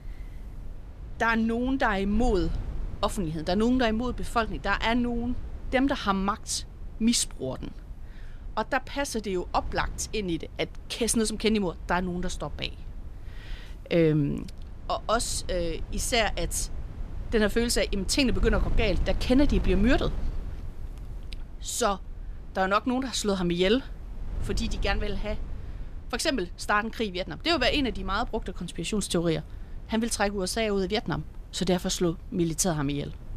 der er nogen, der er imod offentligheden. Der er nogen, der er imod befolkningen. Der er nogen. Dem, der har magt, misbruger den. Og der passer det jo oplagt ind i det, at sådan noget som kendimod, der er nogen, der står bag. Øhm, og også øh, især, at den her følelse af, at, at, at tingene begynder at gå galt, der da de bliver myrdet. Så der er nok nogen, der har slået ham ihjel, fordi de gerne vil have, for eksempel starten af en krig i Vietnam. Det er jo være en af de meget brugte konspirationsteorier. Han vil trække USA ud af Vietnam, så derfor slå militæret ham ihjel.